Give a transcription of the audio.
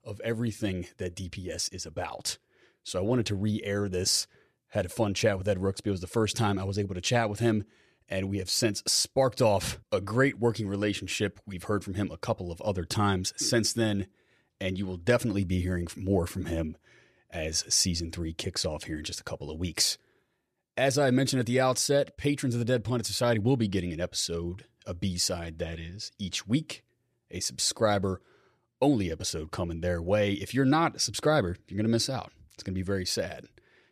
of everything that DPS is about. So I wanted to re air this. Had a fun chat with Ed Rooksby. It was the first time I was able to chat with him. And we have since sparked off a great working relationship. We've heard from him a couple of other times since then. And you will definitely be hearing more from him as season three kicks off here in just a couple of weeks. As I mentioned at the outset, patrons of the Dead Planet Society will be getting an episode. A B-Side, that is, each week, a subscriber-only episode coming their way. If you're not a subscriber, you're gonna miss out. It's gonna be very sad.